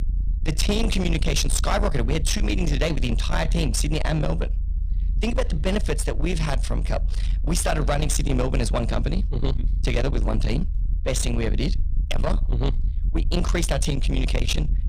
The team communication skyrocketed. We had two meetings a day with the entire team, Sydney and Melbourne. Think about the benefits that we've had from Cup. We started running Sydney Melbourne as one company, mm-hmm. together with one team. Best thing we ever did, ever. Mm-hmm. We increased our team communication